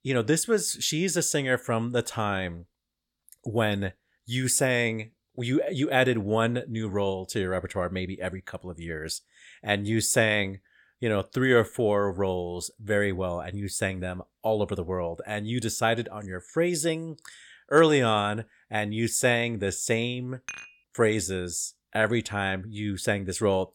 you know this was she's a singer from the time when you sang you you added one new role to your repertoire maybe every couple of years and you sang you know three or four roles very well and you sang them all over the world and you decided on your phrasing early on and you sang the same phrases every time you sang this role